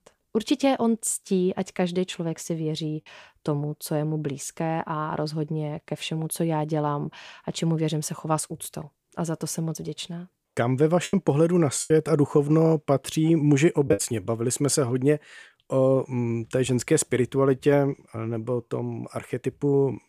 Určitě on ctí, ať každý člověk si věří tomu, co je mu blízké a rozhodně ke všemu, co já dělám a čemu věřím, se chová s úctou. A za to jsem moc vděčná. Kam ve vašem pohledu na svět a duchovno patří muži obecně? Bavili jsme se hodně o té ženské spiritualitě nebo tom archetypu